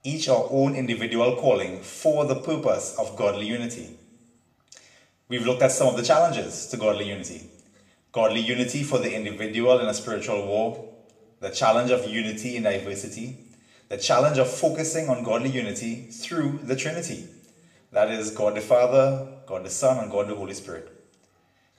each our own individual calling for the purpose of godly unity. We've looked at some of the challenges to godly unity. Godly unity for the individual in a spiritual war. The challenge of unity in diversity. The challenge of focusing on godly unity through the Trinity that is, God the Father, God the Son, and God the Holy Spirit.